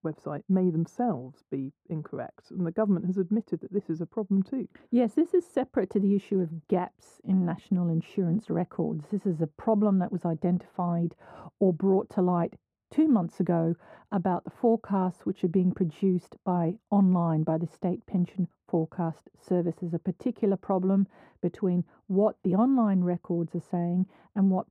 website may themselves be incorrect. And the government has admitted that this is a problem too. Yes, this is separate to the issue of gaps in national insurance records. This is a problem that was identified or brought to light. Two months ago about the forecasts which are being produced by online by the State Pension Forecast Services, a particular problem between what the online records are saying and what